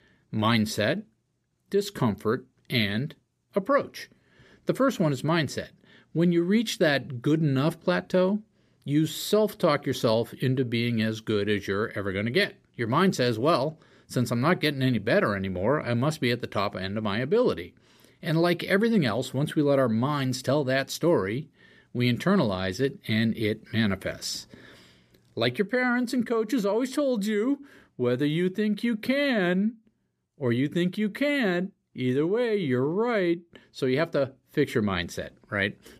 mindset, discomfort, and approach. The first one is mindset. When you reach that good enough plateau, you self talk yourself into being as good as you're ever going to get. Your mind says, well, since I'm not getting any better anymore, I must be at the top end of my ability. And like everything else, once we let our minds tell that story, we internalize it and it manifests. Like your parents and coaches always told you, whether you think you can or you think you can't, either way, you're right. So you have to fix your mindset, right?